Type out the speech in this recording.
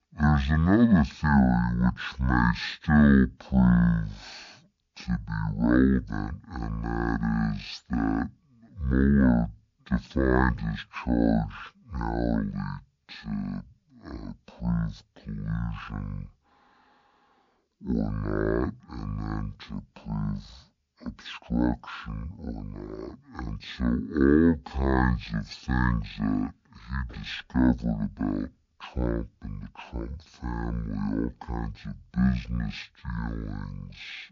There's another theory which may still prove to be relevant, and that is that Mueller defined his charge narrowly to uh, prove collusion or not, and then to prove obstruction or not. And so all kinds of things that he discovered about Trump and the Trump family, all kinds of business dealings,